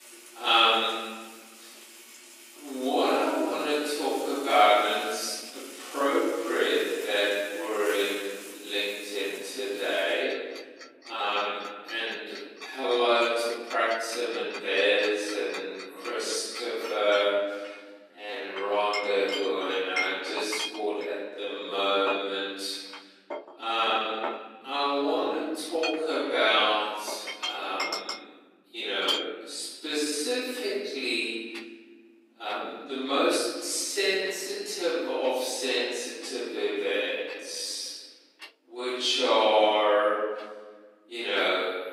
what I want to talk about, and it's appropriate that we're in LinkedIn today. Um, and hello to Praxim and Bez and Christopher and Rhonda, who are in our Discord at the moment. Um, I want to talk about, um, you know, specifically um, the most sensitive of sensitive events, which are, you know,